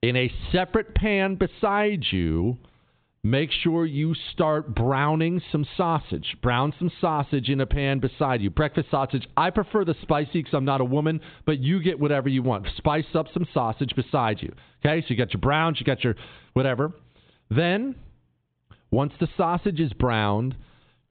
In a separate pan beside you, make sure you start browning some sausage. Brown some sausage in a pan beside you. Breakfast sausage, I prefer the spicy because I'm not a woman, but you get whatever you want. Spice up some sausage beside you. Okay, so you got your browns, you got your whatever. Then, once the sausage is browned,